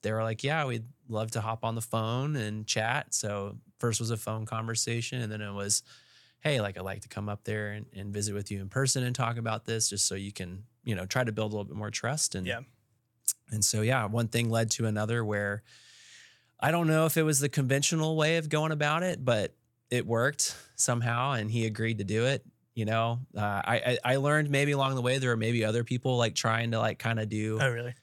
they were like yeah we'd love to hop on the phone and chat so first was a phone conversation and then it was hey like i'd like to come up there and, and visit with you in person and talk about this just so you can you know try to build a little bit more trust and yeah. and so yeah one thing led to another where I don't know if it was the conventional way of going about it but it worked somehow and he agreed to do it you know uh, I, I I learned maybe along the way there are maybe other people like trying to like kind of do oh, really?